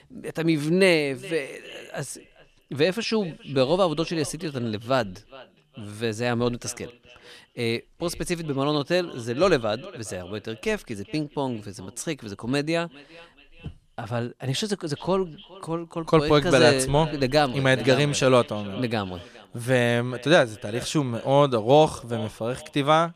את המבנה, ו... אז... ואיפשהו ברוב העבודות שלי עשיתי אותן לבד, וזה היה מאוד מתסכל. Uh, פה ספציפית במלון הוטל, זה לא לבד, וזה היה הרבה יותר כיף, כי זה פינג פונג, וזה מצחיק, וזה קומדיה, אבל אני חושב שזה כל, כל, כל, כל פרויקט כזה... כל פרויקט בעצמו, עם האתגרים לגמרי. שלו, אתה אומר. לגמרי. ואתה יודע, זה תהליך שהוא מאוד ארוך ומפרך כתיבה.